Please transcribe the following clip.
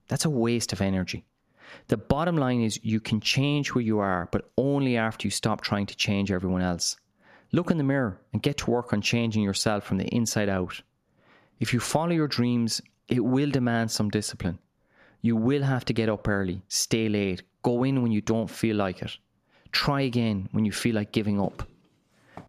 That's a waste of energy. The bottom line is you can change where you are, but only after you stop trying to change everyone else. Look in the mirror and get to work on changing yourself from the inside out. If you follow your dreams, it will demand some discipline. You will have to get up early, stay late, go in when you don't feel like it, try again when you feel like giving up.